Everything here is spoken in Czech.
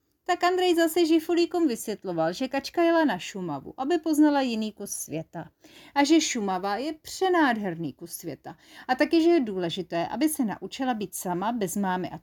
Tak Andrej zase žifulíkom vysvětloval, že kačka jela na Šumavu, aby poznala jiný kus světa. A že Šumava je přenádherný kus světa. A taky, že je důležité, aby se naučila být sama bez mámy a